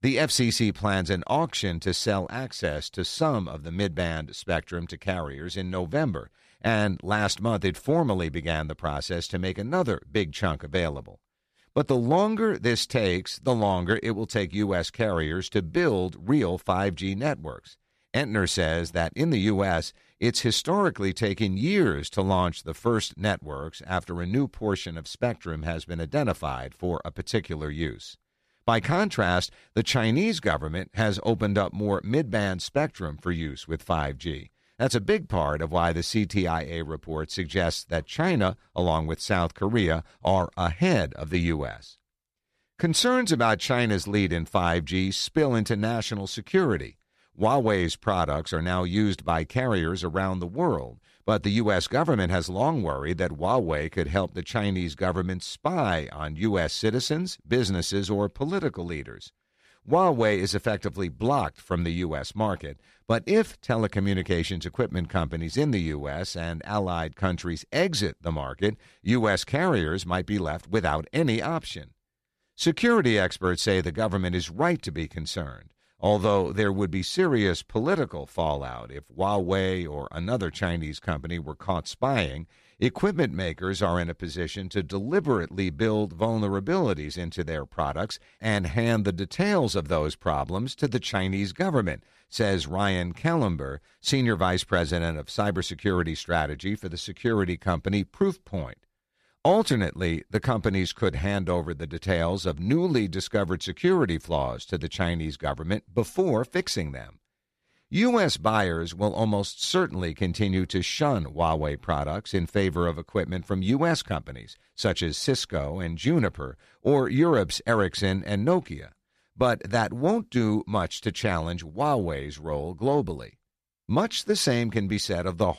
The FCC plans an auction to sell access to some of the midband spectrum to carriers in November, and last month it formally began the process to make another big chunk available. But the longer this takes, the longer it will take U.S. carriers to build real 5G networks. Entner says that in the U.S., it's historically taken years to launch the first networks after a new portion of spectrum has been identified for a particular use. By contrast, the Chinese government has opened up more mid-band spectrum for use with 5G. That's a big part of why the CTIA report suggests that China, along with South Korea, are ahead of the US. Concerns about China's lead in 5G spill into national security. Huawei's products are now used by carriers around the world, but the U.S. government has long worried that Huawei could help the Chinese government spy on U.S. citizens, businesses, or political leaders. Huawei is effectively blocked from the U.S. market, but if telecommunications equipment companies in the U.S. and allied countries exit the market, U.S. carriers might be left without any option. Security experts say the government is right to be concerned. Although there would be serious political fallout if Huawei or another Chinese company were caught spying, equipment makers are in a position to deliberately build vulnerabilities into their products and hand the details of those problems to the Chinese government, says Ryan Kellenber, senior vice president of cybersecurity strategy for the security company Proofpoint. Alternately, the companies could hand over the details of newly discovered security flaws to the Chinese government before fixing them. U.S. buyers will almost certainly continue to shun Huawei products in favor of equipment from U.S. companies, such as Cisco and Juniper, or Europe's Ericsson and Nokia, but that won't do much to challenge Huawei's role globally. Much the same can be said of the